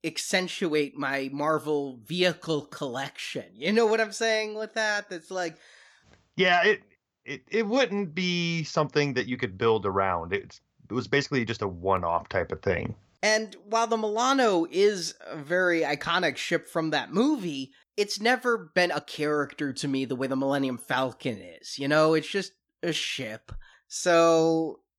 accentuate my Marvel vehicle collection. You know what I'm saying with that? It's like yeah, it it, it wouldn't be something that you could build around. It's, it was basically just a one-off type of thing. And while the Milano is a very iconic ship from that movie, it's never been a character to me the way the Millennium Falcon is. You know, it's just a ship. So